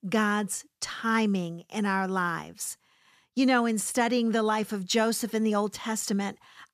God's timing in our lives. You know, in studying the life of Joseph in the Old Testament,